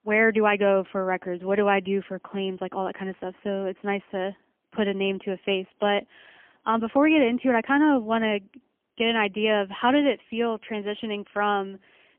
where do I go for records? What do I do for claims? Like all that kind of stuff. So it's nice to put a name to a face. But um, before we get into it, I kind of want to. Get an idea of how did it feel transitioning from